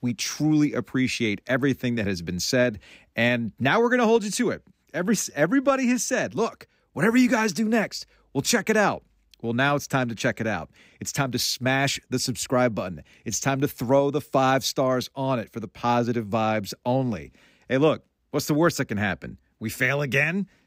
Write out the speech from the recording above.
we truly appreciate everything that has been said. And now we're going to hold you to it. Every, everybody has said, look, whatever you guys do next, we'll check it out. Well, now it's time to check it out. It's time to smash the subscribe button. It's time to throw the five stars on it for the positive vibes only. Hey, look, what's the worst that can happen? We fail again?